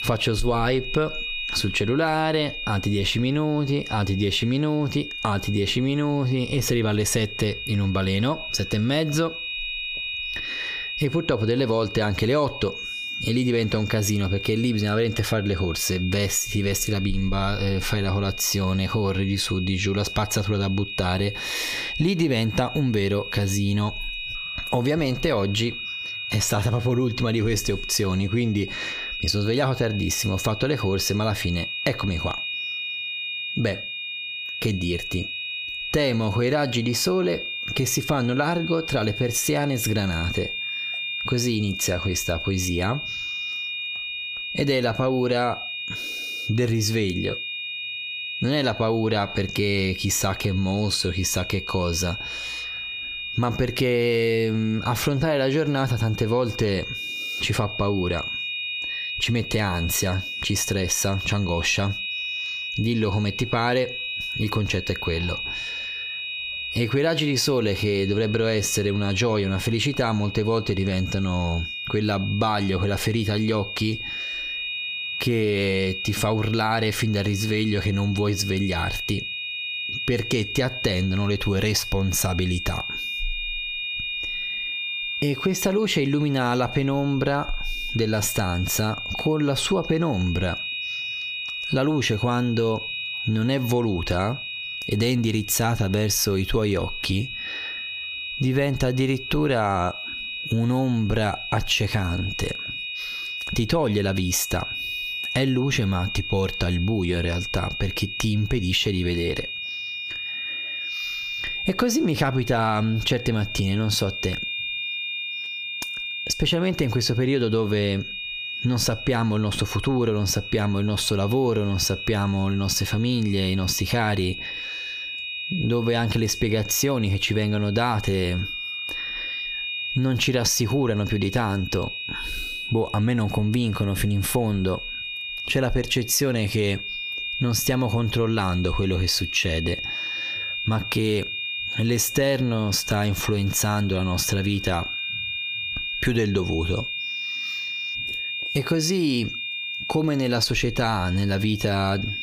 faccio swipe sul cellulare altri 10 minuti altri 10 minuti altri 10 minuti e se arriva alle 7 in un baleno 7 e mezzo e purtroppo, delle volte anche le 8, e lì diventa un casino perché lì bisogna veramente fare le corse. Vestiti, vesti la bimba, eh, fai la colazione, corri di su, di giù, la spazzatura da buttare. Lì diventa un vero casino. Ovviamente oggi è stata proprio l'ultima di queste opzioni, quindi mi sono svegliato tardissimo, ho fatto le corse, ma alla fine, eccomi qua. Beh, che dirti? Temo quei raggi di sole che si fanno largo tra le persiane sgranate. Così inizia questa poesia ed è la paura del risveglio. Non è la paura perché chissà che mostro, chissà che cosa, ma perché affrontare la giornata tante volte ci fa paura, ci mette ansia, ci stressa, ci angoscia. Dillo come ti pare, il concetto è quello. E quei raggi di sole che dovrebbero essere una gioia, una felicità, molte volte diventano quella baglio, quella ferita agli occhi che ti fa urlare fin dal risveglio che non vuoi svegliarti perché ti attendono le tue responsabilità. E questa luce illumina la penombra della stanza con la sua penombra, la luce quando non è voluta. Ed è indirizzata verso i tuoi occhi, diventa addirittura un'ombra accecante, ti toglie la vista. È luce, ma ti porta al buio, in realtà, perché ti impedisce di vedere. E così mi capita certe mattine, non so a te, specialmente in questo periodo dove non sappiamo il nostro futuro, non sappiamo il nostro lavoro, non sappiamo le nostre famiglie, i nostri cari dove anche le spiegazioni che ci vengono date non ci rassicurano più di tanto, boh, a me non convincono fino in fondo, c'è la percezione che non stiamo controllando quello che succede, ma che l'esterno sta influenzando la nostra vita più del dovuto. E così come nella società, nella vita